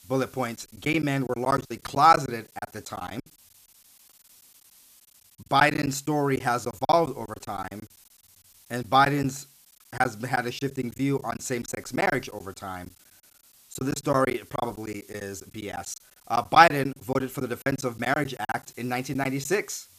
bullet points. gay men were largely closeted at the time. Biden's story has evolved over time, and Biden's has had a shifting view on same-sex marriage over time. So this story probably is BS. Uh, Biden voted for the Defense of Marriage Act in